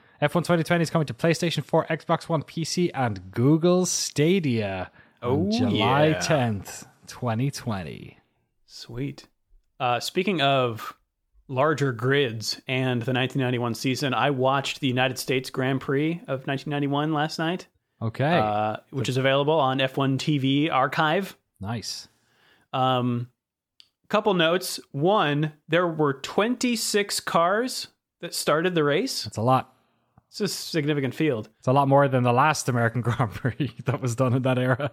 is coming to playstation 4 xbox one pc and google stadia oh on july yeah. 10th 2020 sweet uh, speaking of larger grids and the 1991 season i watched the united states grand prix of 1991 last night Okay. Uh which the, is available on F one TV archive. Nice. Um couple notes. One, there were twenty-six cars that started the race. That's a lot. It's a significant field. It's a lot more than the last American Grand Prix that was done in that era.